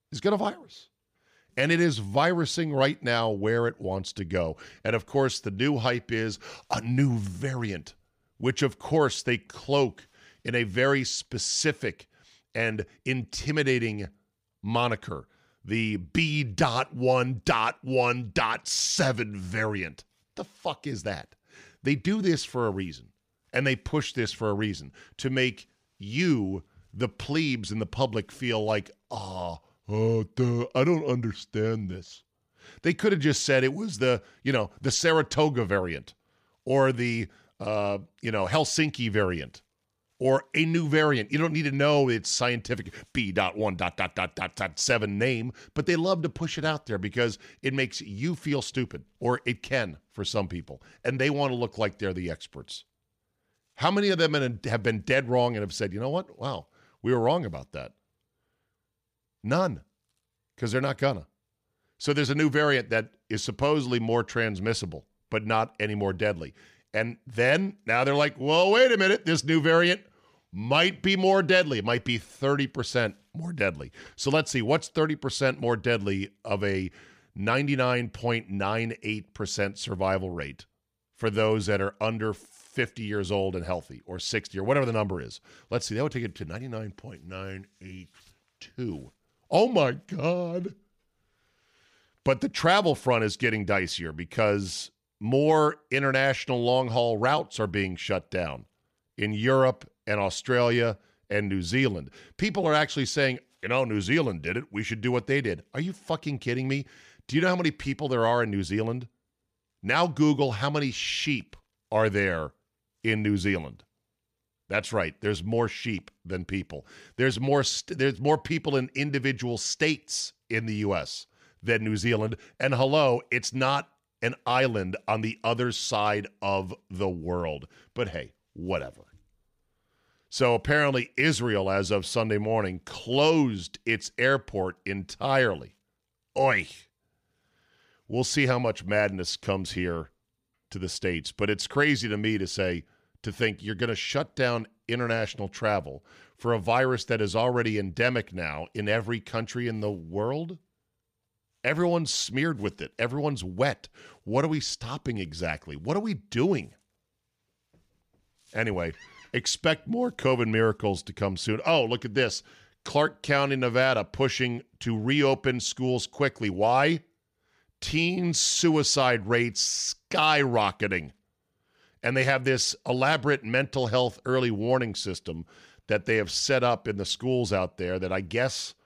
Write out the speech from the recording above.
is going to virus. And it is virusing right now where it wants to go. And of course, the new hype is a new variant, which of course they cloak in a very specific and intimidating way moniker the b.1.1.7 dot one variant the fuck is that they do this for a reason and they push this for a reason to make you the plebes in the public feel like ah oh, oh, i don't understand this they could have just said it was the you know the saratoga variant or the uh, you know helsinki variant or a new variant. You don't need to know it's scientific B dot dot dot dot dot seven name, but they love to push it out there because it makes you feel stupid, or it can for some people, and they want to look like they're the experts. How many of them have been dead wrong and have said, "You know what? Wow, we were wrong about that." None, because they're not gonna. So there's a new variant that is supposedly more transmissible, but not any more deadly. And then now they're like, well, wait a minute. This new variant might be more deadly. It might be 30% more deadly. So let's see what's 30% more deadly of a 99.98% survival rate for those that are under 50 years old and healthy or 60 or whatever the number is. Let's see. That would take it to 99.982. Oh my God. But the travel front is getting dicier because more international long haul routes are being shut down in Europe and Australia and New Zealand. People are actually saying, you know, New Zealand did it, we should do what they did. Are you fucking kidding me? Do you know how many people there are in New Zealand? Now Google how many sheep are there in New Zealand. That's right, there's more sheep than people. There's more st- there's more people in individual states in the US than New Zealand. And hello, it's not an island on the other side of the world. But hey, whatever. So apparently, Israel, as of Sunday morning, closed its airport entirely. Oi. We'll see how much madness comes here to the States. But it's crazy to me to say, to think you're going to shut down international travel for a virus that is already endemic now in every country in the world. Everyone's smeared with it. Everyone's wet. What are we stopping exactly? What are we doing? Anyway, expect more COVID miracles to come soon. Oh, look at this Clark County, Nevada pushing to reopen schools quickly. Why? Teen suicide rates skyrocketing. And they have this elaborate mental health early warning system that they have set up in the schools out there that I guess